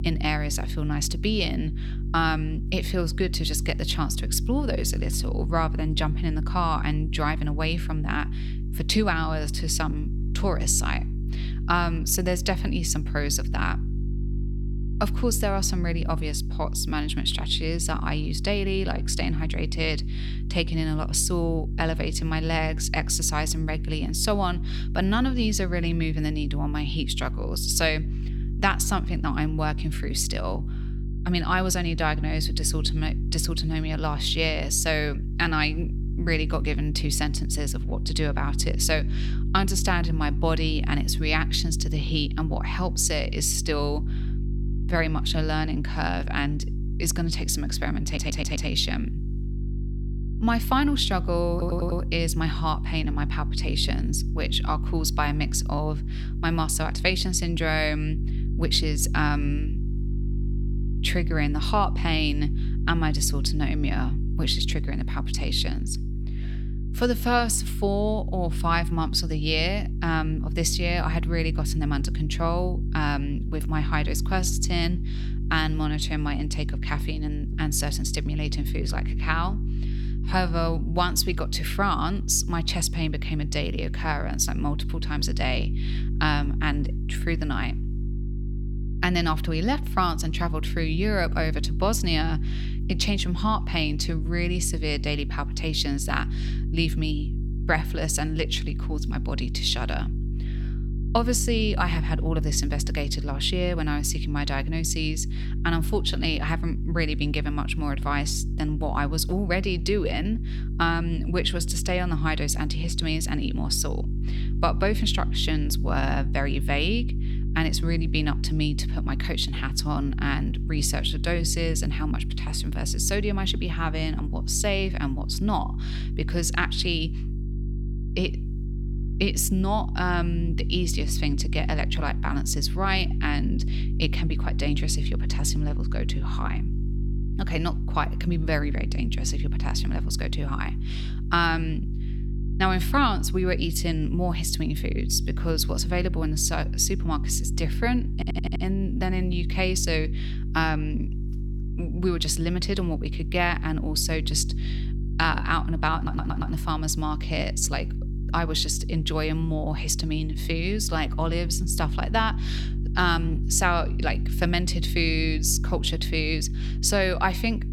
in areas that feel nice to be in. Um, it feels good to just get the chance to explore those a little rather than jumping in the car and driving away from that for two hours to some tourist site. Um, so there's definitely some pros of that. Of course, there are some really obvious POTS management strategies that I use daily, like staying hydrated, taking in a lot of salt, elevating my legs, exercising regularly, and so on. But none of these are really moving the needle on my heat struggles. So that's something that I'm working through still. I mean, I was only diagnosed with dysautoma- dysautonomia last year. So, and I really got given two sentences of what to do about it. So, understanding my body and its reactions to the heat and what helps it is still. Very much a learning curve and is going to take some experimentation. My final struggle is my heart pain and my palpitations, which are caused by a mix of my muscle activation syndrome, which is um, triggering the heart pain, and my dysautonomia, which is triggering the palpitations. For the first four or five months of the year um, of this year, I had really gotten them under control um, with my high dose quercetin. And monitoring my intake of caffeine and, and certain stimulating foods like cacao. However, once we got to France, my chest pain became a daily occurrence, like multiple times a day um, and through the night. And then after we left France and traveled through Europe over to Bosnia, it changed from heart pain to really severe daily palpitations that leave me breathless and literally cause my body to shudder. Obviously, I have had all of this investigated last year when I was seeking my diagnoses. And unfortunately, I haven't really been given much more advice than what I was already doing, um, which was to stay on the high dose antihistamines and eat more salt. But both instructions were very vague. And it's really been up to me to put my coaching hat on and research the doses and how much potassium versus sodium I should be having and what's safe and what's not. Because actually, it it's not um, the easiest thing to get electrolyte balances right, and it can be quite dangerous if your potassium levels go too high. Okay, not quite. It can be very, very dangerous if your potassium levels go too high. Um, now in France, we were eating more histamine foods because what's available in the supermarkets is different in, than in the UK. So um, we were just limited on what we could get, and also just uh, out and about in the farmers' markets, like. I was just enjoying more histamine foods like olives and stuff like that. Um, so, like fermented foods, cultured foods. So, I think